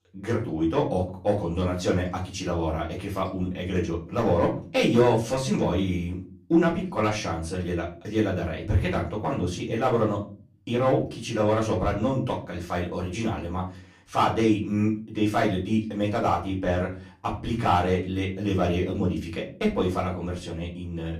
gratuito o, o con donazione a chi ci lavora e che fa un egregio lavoro. E io fossi in voi una piccola chance gliela, gliela darei, perché tanto quando si elaborano i RAW, chi ci lavora sopra non tocca il file originale. ma... Fa dei, dei file di metadati per applicare le, le varie modifiche e poi fa la conversione in,